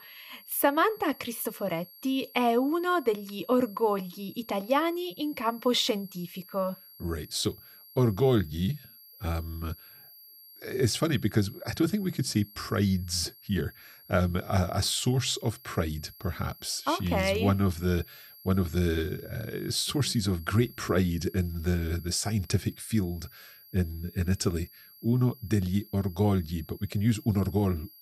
Samantha Cristoforetti è uno degli orgogli italiani in campo scientifico. Right. So, orgogli. Um, it's funny because I don't think we could say prides here. Um, a, a source of pride, perhaps. Okay. she's One of the one of the uh, sources of great pride in the, the scientific field in in Italy. uno degli orgogli, but we can use un